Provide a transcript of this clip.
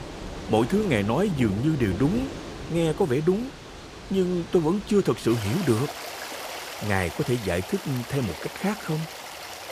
mọi thứ ngài nói dường như đều đúng nghe có vẻ đúng nhưng tôi vẫn chưa thực sự hiểu được ngài có thể giải thích theo một cách khác không